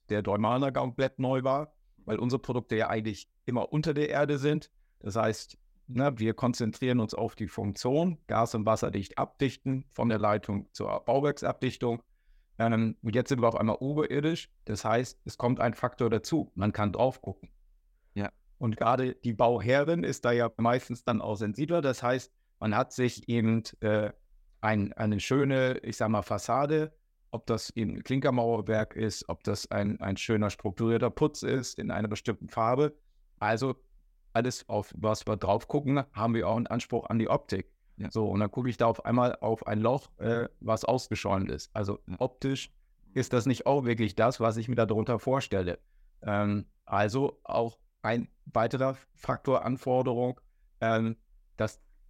der Dömerner komplett neu war, weil unsere Produkte ja eigentlich immer unter der Erde sind. Das heißt na, wir konzentrieren uns auf die Funktion Gas- und Wasserdicht abdichten, von der Leitung zur Bauwerksabdichtung. Und ähm, jetzt sind wir auf einmal oberirdisch. Das heißt, es kommt ein Faktor dazu. Man kann drauf gucken. Ja. Und gerade die Bauherrin ist da ja meistens dann auch sensibler. Das heißt, man hat sich eben äh, ein, eine schöne, ich sage mal, Fassade, ob das ein Klinkermauerwerk ist, ob das ein, ein schöner, strukturierter Putz ist, in einer bestimmten Farbe. Also alles auf was wir drauf gucken, haben wir auch einen Anspruch an die Optik. Ja. So, und dann gucke ich da auf einmal auf ein Loch, äh, was ausgeschollen ist. Also optisch ist das nicht auch wirklich das, was ich mir da darunter vorstelle. Ähm, also auch ein weiterer Faktor Anforderung, ähm, das